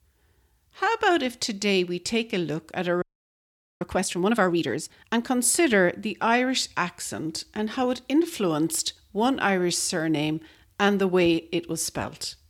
how about if today we take a look at a request from one of our readers and consider the irish accent and how it influenced one irish surname and the way it was spelt.